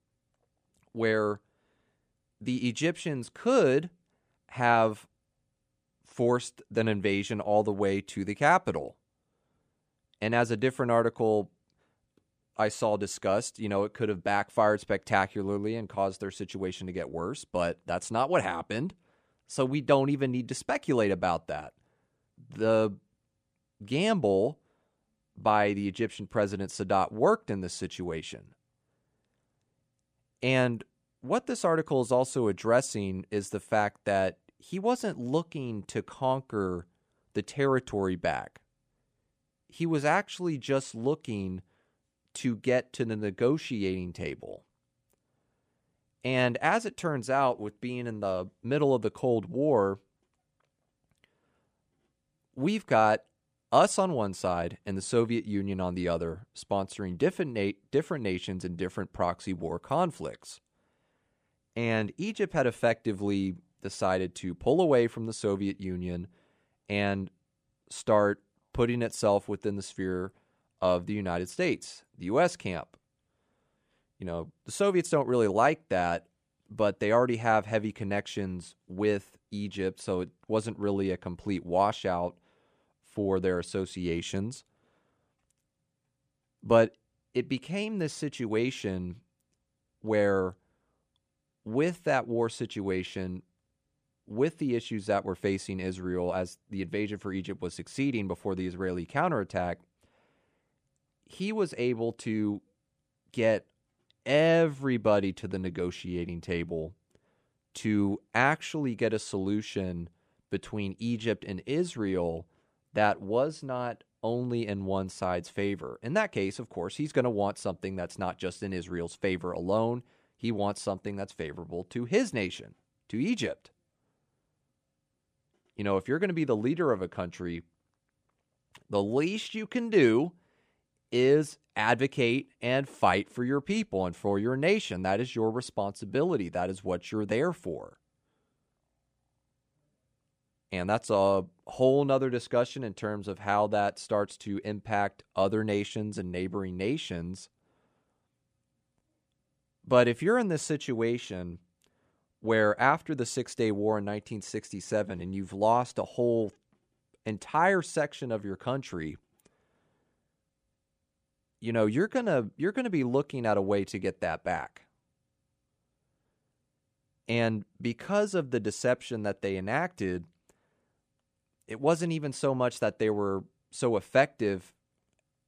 where the Egyptians could have forced an invasion all the way to the capital. And as a different article I saw discussed, you know, it could have backfired spectacularly and caused their situation to get worse, but that's not what happened. So we don't even need to speculate about that. The gamble. By the Egyptian president Sadat, worked in this situation. And what this article is also addressing is the fact that he wasn't looking to conquer the territory back. He was actually just looking to get to the negotiating table. And as it turns out, with being in the middle of the Cold War, we've got. Us on one side and the Soviet Union on the other, sponsoring different, na- different nations in different proxy war conflicts. And Egypt had effectively decided to pull away from the Soviet Union and start putting itself within the sphere of the United States, the US camp. You know, the Soviets don't really like that, but they already have heavy connections with Egypt, so it wasn't really a complete washout. For their associations. But it became this situation where, with that war situation, with the issues that were facing Israel as the invasion for Egypt was succeeding before the Israeli counterattack, he was able to get everybody to the negotiating table to actually get a solution between Egypt and Israel. That was not only in one side's favor. In that case, of course, he's going to want something that's not just in Israel's favor alone. He wants something that's favorable to his nation, to Egypt. You know, if you're going to be the leader of a country, the least you can do is advocate and fight for your people and for your nation. That is your responsibility, that is what you're there for. And that's a whole nother discussion in terms of how that starts to impact other nations and neighboring nations. But if you're in this situation, where after the Six Day War in 1967, and you've lost a whole entire section of your country, you know you're gonna, you're gonna be looking at a way to get that back. And because of the deception that they enacted. It wasn't even so much that they were so effective